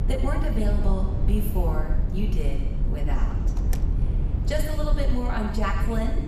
that weren't available before you did without just a little bit more on jacqueline